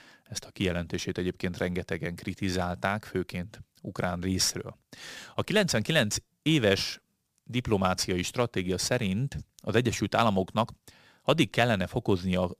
Ezt a kijelentését egyébként rengetegen kritizálták, főként Ukrán részről. A 99 éves diplomáciai stratégia szerint az Egyesült Államoknak Addig kellene fokozni a